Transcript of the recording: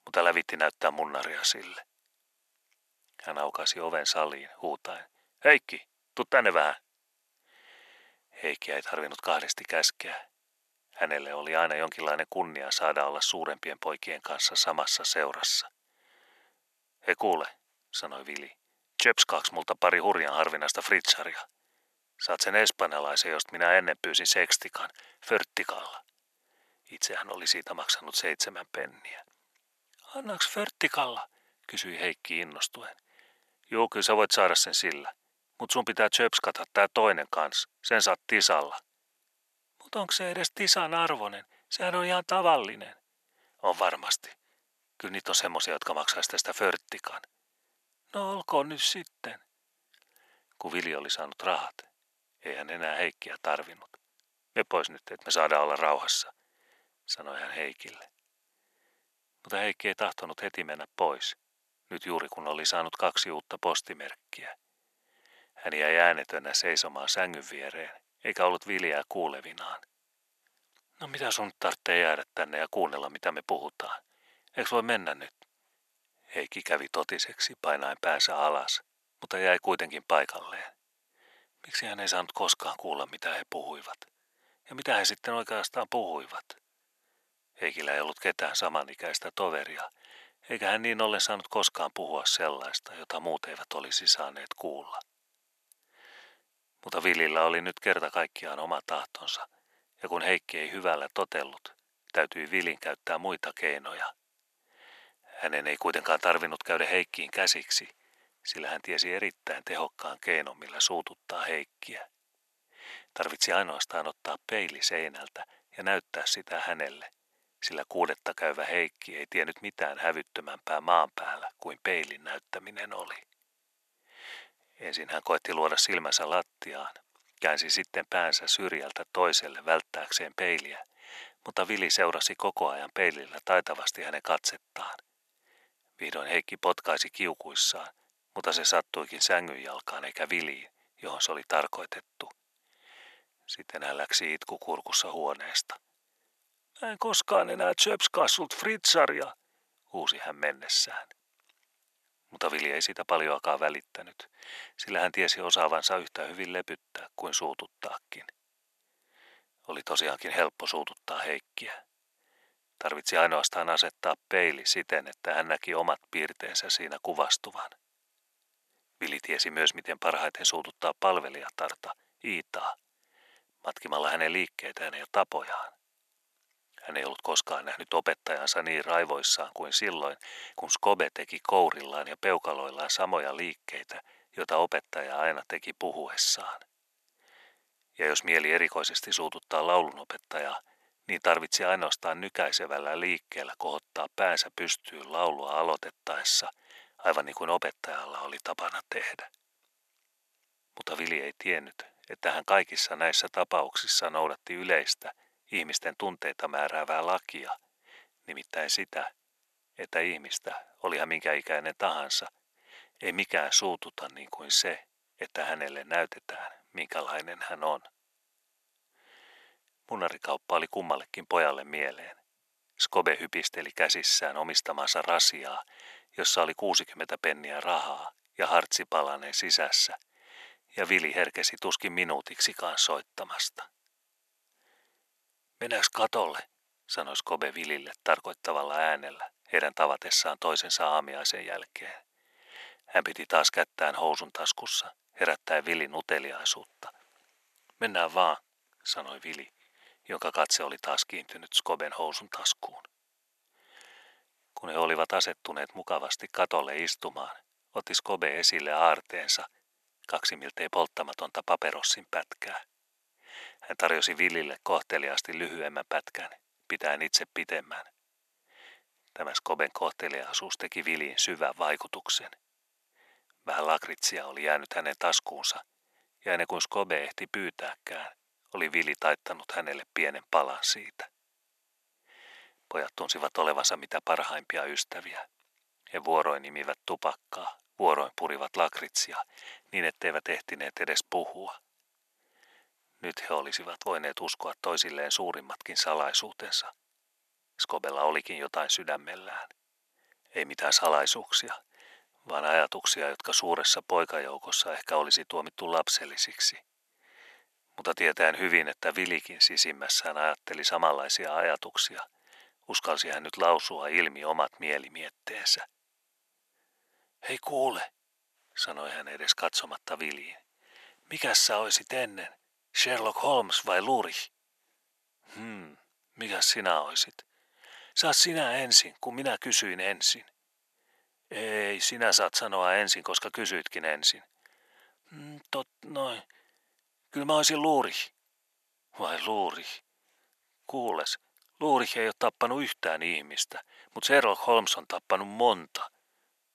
Mutta lävitti näyttää munnaria sille. Hän aukasi oven saliin huutaen Heikki, tu tänne vähän. Heikkiä ei tarvinnut kahdesti käskeä, hänelle oli aina jonkinlainen kunnia saada olla suurempien poikien kanssa samassa seurassa. He kuule, sanoi Vili. Cheps multa pari hurjan harvinaista fritsaria. Saat sen espanjalaisen, josta minä ennen pyysin sekstikan, förttikalla. Itsehän oli siitä maksanut seitsemän penniä. Annaks förttikalla, kysyi Heikki innostuen. Joo, kyllä sä voit saada sen sillä. mutta sun pitää Chöpskata tää toinen kans, sen saat tisalla onko se edes tisan arvonen? Sehän on ihan tavallinen. On varmasti. Kyllä niitä on semmosia, jotka maksaisi tästä förttikaan. No olkoon nyt sitten. Kun Vili oli saanut rahat, ei hän enää Heikkiä tarvinnut. Me pois nyt, että me saadaan olla rauhassa, sanoi hän Heikille. Mutta Heikki ei tahtonut heti mennä pois, nyt juuri kun oli saanut kaksi uutta postimerkkiä. Hän jäi äänetönä seisomaan sängyn viereen, eikä ollut viljää kuulevinaan. No mitä sun nyt tarvitsee jäädä tänne ja kuunnella, mitä me puhutaan? Eikö voi mennä nyt? Heikki kävi totiseksi, painaen päänsä alas, mutta jäi kuitenkin paikalleen. Miksi hän ei saanut koskaan kuulla, mitä he puhuivat? Ja mitä he sitten oikeastaan puhuivat? Heikillä ei ollut ketään samanikäistä toveria, eikä hän niin ollen saanut koskaan puhua sellaista, jota muut eivät olisi saaneet kuulla. Mutta Vilillä oli nyt kerta kaikkiaan oma tahtonsa, ja kun Heikki ei hyvällä totellut, täytyi Vilin käyttää muita keinoja. Hänen ei kuitenkaan tarvinnut käydä Heikkiin käsiksi, sillä hän tiesi erittäin tehokkaan keinon, millä suututtaa Heikkiä. Tarvitsi ainoastaan ottaa peili seinältä ja näyttää sitä hänelle, sillä kuudetta käyvä Heikki ei tiennyt mitään hävyttömämpää maan päällä kuin peilin näyttäminen oli. Ensin hän koetti luoda silmänsä lattiaan, käänsi sitten päänsä syrjältä toiselle välttääkseen peiliä, mutta Vili seurasi koko ajan peilillä taitavasti hänen katsettaan. Vihdoin Heikki potkaisi kiukuissaan, mutta se sattuikin sängynjalkaan eikä vili, johon se oli tarkoitettu. Sitten hän läksi kurkussa huoneesta. En koskaan enää tsepskaassut fritsaria, huusi hän mennessään mutta Vili ei sitä paljoakaan välittänyt, sillä hän tiesi osaavansa yhtä hyvin lepyttää kuin suututtaakin. Oli tosiaankin helppo suututtaa Heikkiä. Tarvitsi ainoastaan asettaa peili siten, että hän näki omat piirteensä siinä kuvastuvan. Vili tiesi myös, miten parhaiten suututtaa palvelijatarta, Iitaa, matkimalla hänen liikkeitään ja tapojaan. Hän ei ollut koskaan nähnyt opettajansa niin raivoissaan kuin silloin, kun Skobe teki kourillaan ja peukaloillaan samoja liikkeitä, joita opettaja aina teki puhuessaan. Ja jos mieli erikoisesti suututtaa laulunopettajaa, niin tarvitsi ainoastaan nykäisevällä liikkeellä kohottaa päänsä pystyyn laulua aloitettaessa, aivan niin kuin opettajalla oli tapana tehdä. Mutta Vili ei tiennyt, että hän kaikissa näissä tapauksissa noudatti yleistä – ihmisten tunteita määräävää lakia, nimittäin sitä, että ihmistä, olihan minkä ikäinen tahansa, ei mikään suututa niin kuin se, että hänelle näytetään, minkälainen hän on. Munarikauppa oli kummallekin pojalle mieleen. Skobe hypisteli käsissään omistamansa rasiaa, jossa oli 60 penniä rahaa ja hartsipalane sisässä, ja Vili herkesi tuskin minuutiksikaan soittamasta. Mennäys katolle, sanoi Skobe Vilille tarkoittavalla äänellä heidän tavatessaan toisensa aamiaisen jälkeen. Hän piti taas kättään housun taskussa, herättäen vilin uteliaisuutta. Mennään vaan, sanoi Vili, jonka katse oli taas kiintynyt Skoben housun taskuun. Kun he olivat asettuneet mukavasti katolle istumaan, otti Skobe esille aarteensa, kaksi miltei polttamatonta paperossin pätkää. Hän tarjosi Vilille kohteliaasti lyhyemmän pätkän, pitäen itse pitemmän. Tämä Skoben kohteliaisuus teki Viliin syvän vaikutuksen. Vähän lakritsia oli jäänyt hänen taskuunsa, ja ennen kuin Skobe ehti pyytääkään, oli Vili taittanut hänelle pienen palan siitä. Pojat tunsivat olevansa mitä parhaimpia ystäviä. He vuoroin nimivät tupakkaa, vuoroin purivat lakritsia, niin etteivät ehtineet edes puhua. Nyt he olisivat voineet uskoa toisilleen suurimmatkin salaisuutensa. Skobella olikin jotain sydämellään. Ei mitään salaisuuksia, vaan ajatuksia, jotka suuressa poikajoukossa ehkä olisi tuomittu lapsellisiksi. Mutta tietään hyvin, että vilikin sisimmässään ajatteli samanlaisia ajatuksia, uskalsi hän nyt lausua ilmi omat mielimietteensä. Hei kuule, sanoi hän edes katsomatta viliin. Mikäs sä olisi ennen? Sherlock Holmes vai Lurich? Hmm, mikä sinä oisit? Saat sinä ensin, kun minä kysyin ensin. Ei, sinä saat sanoa ensin, koska kysyitkin ensin. Hmm, tot, noin. Kyllä mä oisin Lurich. Vai Lurich? Kuules, Lurich ei ole tappanut yhtään ihmistä, mutta Sherlock Holmes on tappanut monta.